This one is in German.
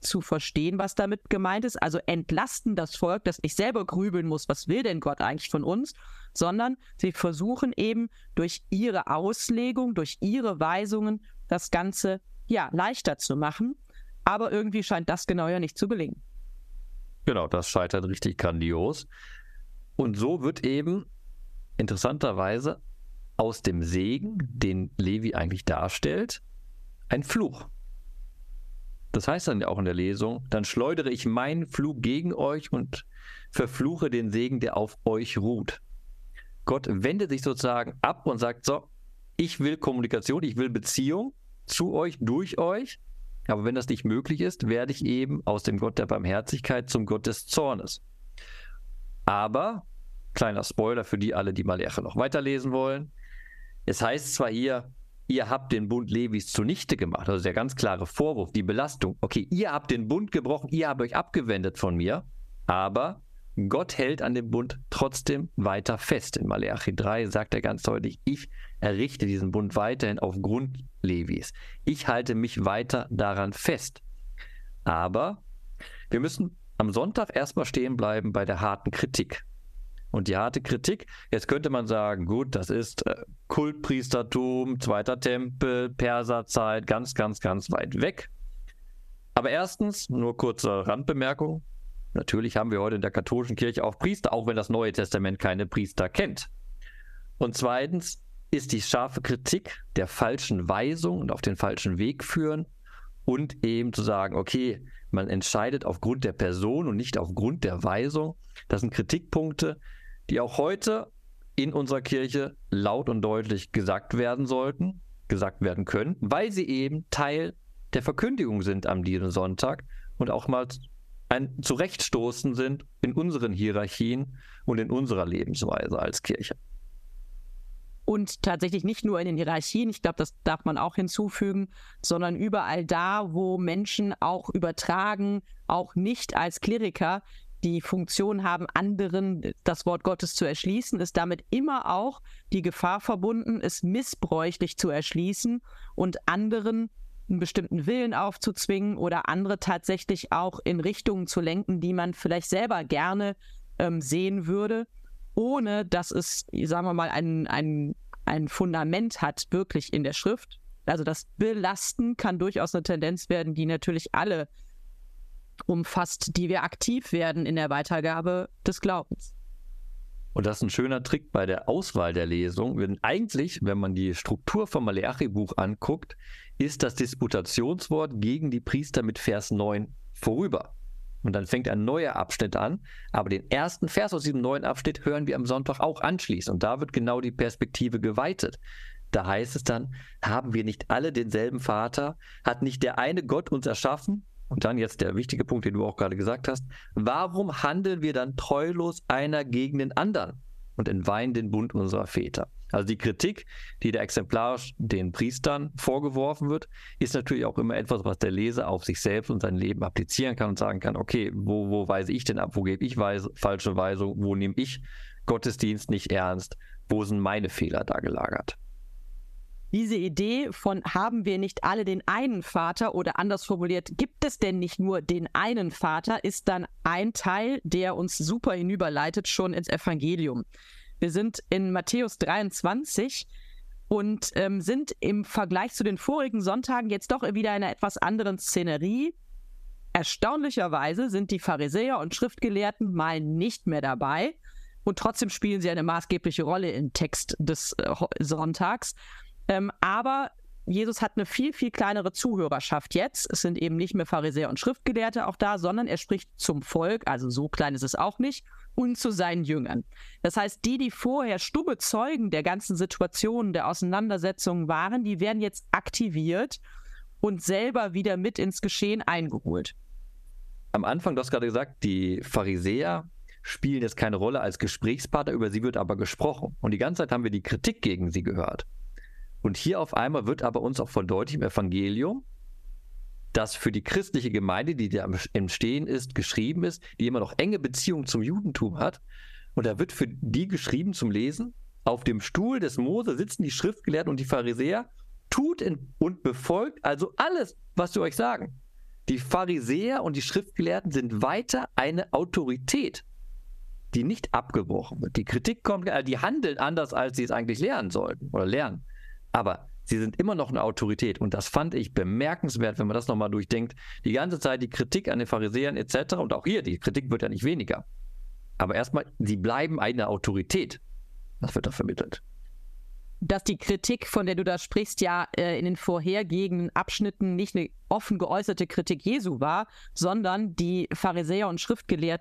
zu verstehen, was damit gemeint ist, also entlasten das Volk, das nicht selber grübeln muss, was will denn Gott eigentlich von uns, sondern sie versuchen eben durch ihre Auslegung, durch ihre Weisungen das Ganze, ja, leichter zu machen. Aber irgendwie scheint das genau ja nicht zu gelingen. Genau, das scheitert richtig grandios. Und so wird eben interessanterweise aus dem Segen, den Levi eigentlich darstellt, ein Fluch. Das heißt dann ja auch in der Lesung, dann schleudere ich meinen Fluch gegen euch und verfluche den Segen, der auf euch ruht. Gott wendet sich sozusagen ab und sagt, so, ich will Kommunikation, ich will Beziehung zu euch, durch euch. Aber wenn das nicht möglich ist, werde ich eben aus dem Gott der Barmherzigkeit zum Gott des Zornes. Aber, kleiner Spoiler für die alle, die Malerche noch weiterlesen wollen, es heißt zwar hier, ihr habt den Bund Levis zunichte gemacht, also der ganz klare Vorwurf, die Belastung, okay, ihr habt den Bund gebrochen, ihr habt euch abgewendet von mir, aber Gott hält an dem Bund trotzdem weiter fest. In Malachi 3 sagt er ganz deutlich, ich errichte diesen Bund weiterhin aufgrund Levis. Ich halte mich weiter daran fest. Aber wir müssen am Sonntag erstmal stehen bleiben bei der harten Kritik. Und die harte Kritik, jetzt könnte man sagen, gut, das ist Kultpriestertum, Zweiter Tempel, Perserzeit, ganz, ganz, ganz weit weg. Aber erstens, nur kurze Randbemerkung, natürlich haben wir heute in der katholischen Kirche auch Priester, auch wenn das Neue Testament keine Priester kennt. Und zweitens ist die scharfe Kritik. Der falschen Weisung und auf den falschen Weg führen und eben zu sagen, okay, man entscheidet aufgrund der Person und nicht aufgrund der Weisung. Das sind Kritikpunkte, die auch heute in unserer Kirche laut und deutlich gesagt werden sollten, gesagt werden können, weil sie eben Teil der Verkündigung sind am Sonntag und auch mal ein Zurechtstoßen sind in unseren Hierarchien und in unserer Lebensweise als Kirche. Und tatsächlich nicht nur in den Hierarchien, ich glaube, das darf man auch hinzufügen, sondern überall da, wo Menschen auch übertragen, auch nicht als Kleriker die Funktion haben, anderen das Wort Gottes zu erschließen, ist damit immer auch die Gefahr verbunden, es missbräuchlich zu erschließen und anderen einen bestimmten Willen aufzuzwingen oder andere tatsächlich auch in Richtungen zu lenken, die man vielleicht selber gerne ähm, sehen würde ohne dass es, sagen wir mal, ein, ein, ein Fundament hat, wirklich in der Schrift. Also das Belasten kann durchaus eine Tendenz werden, die natürlich alle umfasst, die wir aktiv werden in der Weitergabe des Glaubens. Und das ist ein schöner Trick bei der Auswahl der Lesung, wenn eigentlich, wenn man die Struktur vom Malachi-Buch anguckt, ist das Disputationswort gegen die Priester mit Vers 9 vorüber. Und dann fängt ein neuer Abschnitt an, aber den ersten Vers aus diesem neuen Abschnitt hören wir am Sonntag auch anschließend. Und da wird genau die Perspektive geweitet. Da heißt es dann, haben wir nicht alle denselben Vater? Hat nicht der eine Gott uns erschaffen? Und dann jetzt der wichtige Punkt, den du auch gerade gesagt hast. Warum handeln wir dann treulos einer gegen den anderen und entweihen den Bund unserer Väter? Also die Kritik, die der Exemplar den Priestern vorgeworfen wird ist natürlich auch immer etwas, was der Leser auf sich selbst und sein Leben applizieren kann und sagen kann, okay, wo, wo weise ich denn ab, wo gebe ich Weis- falsche Weisung, wo nehme ich Gottesdienst nicht ernst, wo sind meine Fehler da gelagert. Diese Idee von haben wir nicht alle den einen Vater oder anders formuliert, gibt es denn nicht nur den einen Vater, ist dann ein Teil, der uns super hinüberleitet, schon ins Evangelium. Wir sind in Matthäus 23 und ähm, sind im Vergleich zu den vorigen Sonntagen jetzt doch wieder in einer etwas anderen Szenerie. Erstaunlicherweise sind die Pharisäer und Schriftgelehrten mal nicht mehr dabei und trotzdem spielen sie eine maßgebliche Rolle im Text des äh, Sonntags. Ähm, aber Jesus hat eine viel, viel kleinere Zuhörerschaft jetzt. Es sind eben nicht mehr Pharisäer und Schriftgelehrte auch da, sondern er spricht zum Volk, also so klein ist es auch nicht, und zu seinen Jüngern. Das heißt, die, die vorher stumme Zeugen der ganzen Situationen, der Auseinandersetzungen waren, die werden jetzt aktiviert und selber wieder mit ins Geschehen eingeholt. Am Anfang, du hast gerade gesagt, die Pharisäer spielen jetzt keine Rolle als Gesprächspartner, über sie wird aber gesprochen. Und die ganze Zeit haben wir die Kritik gegen sie gehört. Und hier auf einmal wird aber uns auch von deutlichem Evangelium, das für die christliche Gemeinde, die da im Stehen ist, geschrieben ist, die immer noch enge Beziehungen zum Judentum hat. Und da wird für die geschrieben zum Lesen, auf dem Stuhl des Mose sitzen die Schriftgelehrten und die Pharisäer, tut und befolgt also alles, was sie euch sagen. Die Pharisäer und die Schriftgelehrten sind weiter eine Autorität, die nicht abgebrochen wird. Die Kritik kommt, also die handelt anders, als sie es eigentlich lernen sollten oder lernen. Aber sie sind immer noch eine Autorität. Und das fand ich bemerkenswert, wenn man das nochmal durchdenkt. Die ganze Zeit die Kritik an den Pharisäern etc. Und auch hier, die Kritik wird ja nicht weniger. Aber erstmal, sie bleiben eine Autorität. Das wird da vermittelt. Dass die Kritik, von der du da sprichst, ja in den vorhergehenden Abschnitten nicht eine offen geäußerte Kritik Jesu war, sondern die Pharisäer und